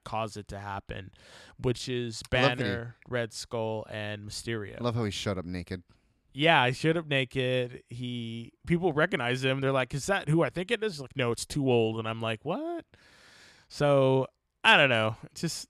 caused it to happen, which is Banner, I na- Red Skull, and Mysterio. I love how he showed up naked. Yeah, I showed up naked. He people recognize him. They're like, "Is that who I think it is?" He's like, no, it's too old. And I'm like, "What?" So I don't know. It's just